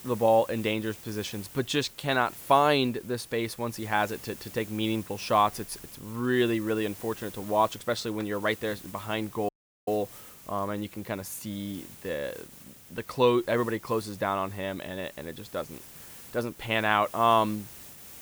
the ball in dangerous positions, but just cannot find the space once he has it to, to take meaningful shots. It's it's really really unfortunate to watch, especially when you're right there behind goal um, and you can kind of see the the close. Everybody closes down on him and it and it just doesn't doesn't pan out um,